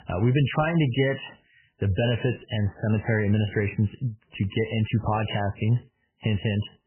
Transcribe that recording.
Uh, we've been trying to get the benefits and cemetery administrations to get into podcasting. Hint, hint.